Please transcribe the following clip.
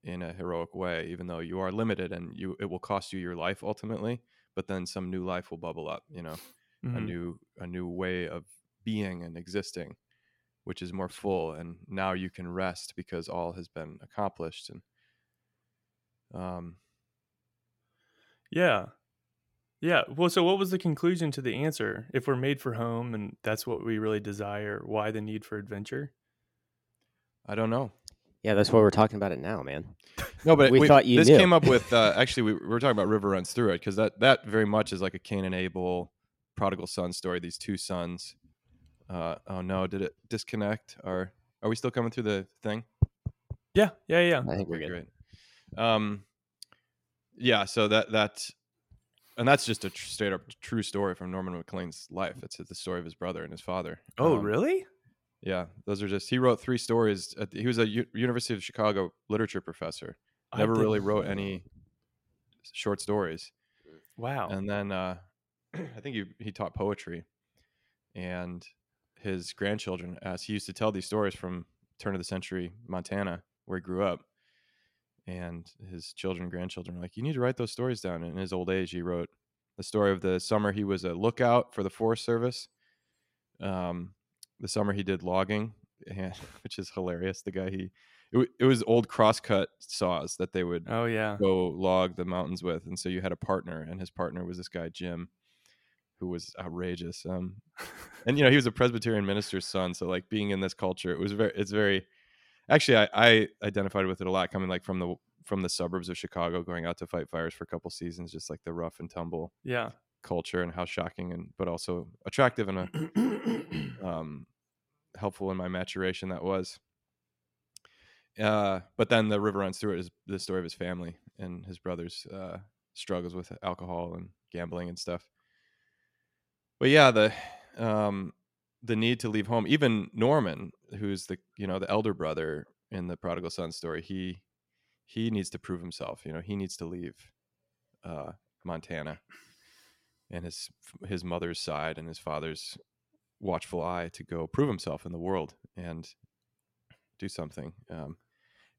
in a heroic way even though you are limited and you it will cost you your life ultimately but then some new life will bubble up you know mm-hmm. a new a new way of being and existing which is more full and now you can rest because all has been accomplished and um. Yeah, yeah. Well, so what was the conclusion to the answer? If we're made for home, and that's what we really desire, why the need for adventure? I don't know. Yeah, that's why we're talking about it now, man. No, but we, we thought you. This knew. came up with uh actually. We were talking about river runs through it because that that very much is like a Cain and Abel, prodigal son story. These two sons. Uh oh no! Did it disconnect? Are are we still coming through the thing? Yeah! Yeah! Yeah! I okay, think we're great. good um yeah so that that's and that's just a tr- straight up true story from norman mcclain's life it's the story of his brother and his father oh um, really yeah those are just he wrote three stories at, he was a U- university of chicago literature professor never really wrote any short stories wow and then uh, i think he, he taught poetry and his grandchildren as he used to tell these stories from turn of the century montana where he grew up and his children grandchildren like you need to write those stories down and in his old age he wrote the story of the summer he was a lookout for the forest service um the summer he did logging and, which is hilarious the guy he it, w- it was old crosscut saws that they would oh yeah go log the mountains with and so you had a partner and his partner was this guy jim who was outrageous um and you know he was a presbyterian minister's son so like being in this culture it was very it's very Actually, I, I identified with it a lot coming like from the from the suburbs of Chicago, going out to fight fires for a couple seasons, just like the rough and tumble, yeah, culture and how shocking and but also attractive and a um, helpful in my maturation that was. Uh, but then the river runs through it is the story of his family and his brother's uh, struggles with alcohol and gambling and stuff. But yeah, the. Um, the need to leave home even norman who's the you know the elder brother in the prodigal son story he he needs to prove himself you know he needs to leave uh, montana and his his mother's side and his father's watchful eye to go prove himself in the world and do something um,